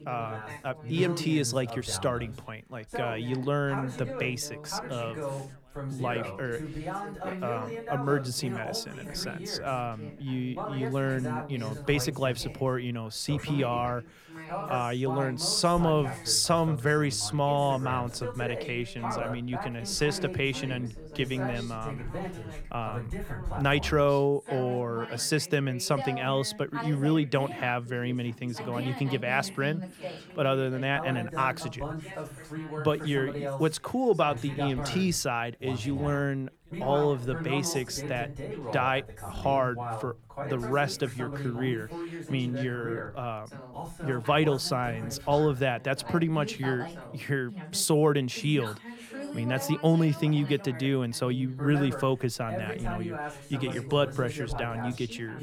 a EMT is like your starting point. Like uh, you learn the basics of life or um, emergency medicine in a sense. Um, you you learn, you know, basic life support, you know, CPR, uh, you learn some of some very small amounts of medications. I mean, you can assist a patient on giving them um, um, nitro or assist them in something else, but you really don't have very many things to go on. You can give aspirin, but other than that, and an oxygen. But you're, what's cool about the EMT side is you learn all of the basics that die hard for the rest of your career. I mean, you're um, your vital signs, all of that—that's pretty much your your sword and shield. I mean, that's the only thing you get to do, and so you really focus on that. You know, you you get your blood pressures down, you get your